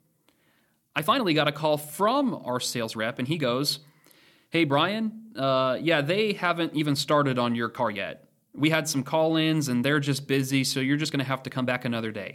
i finally got a call from our sales rep and he goes hey brian uh, yeah they haven't even started on your car yet we had some call-ins and they're just busy so you're just going to have to come back another day